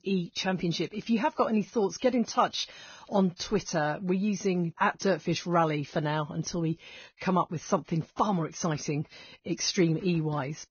E Championship. If you have got any thoughts, get in touch on Twitter. We're using at Dirtfish Rally for now until we come up with something far more exciting, Extreme E wise.